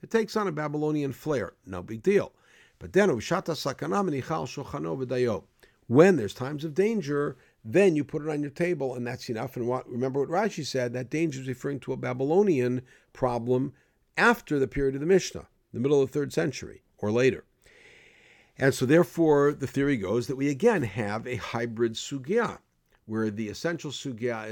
It takes on a Babylonian flair. No big deal. But then, when there's times of danger, then you put it on your table and that's enough. And what remember what Rashi said, that danger is referring to a Babylonian problem after the period of the Mishnah, the middle of the third century or later. And so therefore, the theory goes that we again have a hybrid sugya, where the essential sugya